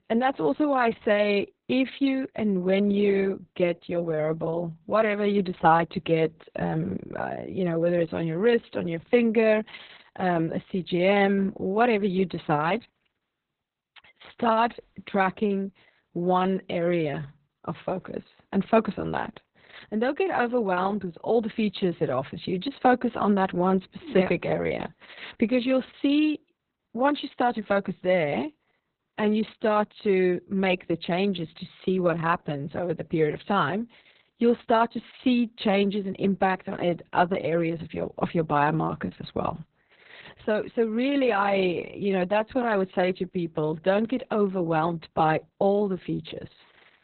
and that's also why I say if you and when you get your wearable, whatever you decide to get, um, uh, you know, whether it's on your wrist, on your finger, um, a CGM, whatever you decide. Start tracking one area of focus and focus on that. And don't get overwhelmed with all the features that it offers you. Just focus on that one specific yeah. area. Because you'll see once you start to focus there and you start to make the changes to see what happens over the period of time, you'll start to see changes and impact on other areas of your of your biomarkers as well. So so really I you know that's what I would say to people don't get overwhelmed by all the features.